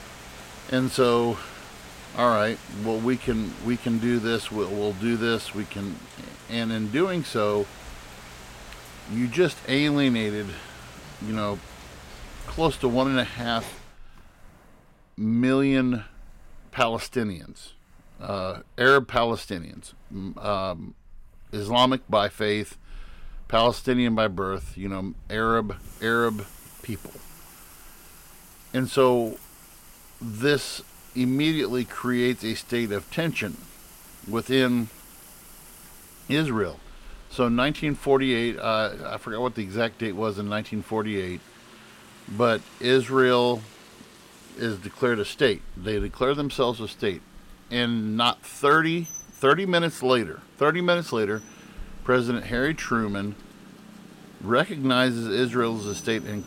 And so all right, well we can we can do this,'ll we'll, we'll do this, we can, and in doing so, you just alienated, you know, close to one and a half million Palestinians, uh, Arab Palestinians, um, Islamic by faith, Palestinian by birth, you know, Arab, Arab people. And so this immediately creates a state of tension within Israel. So 1948, uh, I forgot what the exact date was in 1948, but Israel is declared a state. They declare themselves a state. And not 30, 30 minutes later, 30 minutes later, President Harry Truman recognizes Israel as a state and